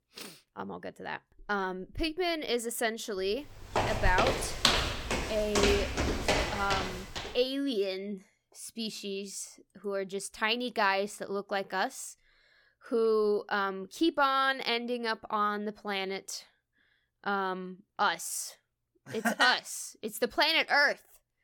will um, get to that. Um, Pikmin is essentially about a um, alien species who are just tiny guys that look like us, who um, keep on ending up on the planet um, us. It's us. It's the planet Earth.